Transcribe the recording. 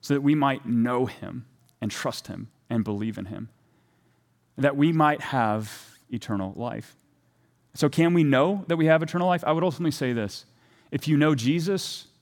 so that we might know Him and trust Him and believe in Him, that we might have eternal life. So, can we know that we have eternal life? I would ultimately say this if you know Jesus,